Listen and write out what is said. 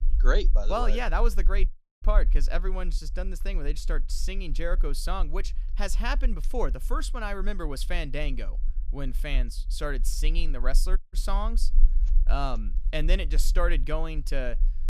great, by the well, way. Well, yeah, that was the great part because everyone's just done this thing where they just start singing Jericho's song, which has happened before. The first one I remember was Fandango when fans started singing the wrestlers' songs. Um, and then it just started going to,